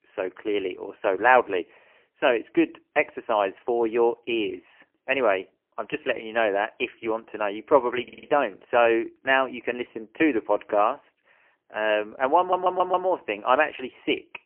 so clearly or so loudly. So it's good exercise for your ears. Anyway, I'm just letting you know that if you want to know, you probably don't. So now you can listen to the podcast. Um, and one more thing I'm actually sick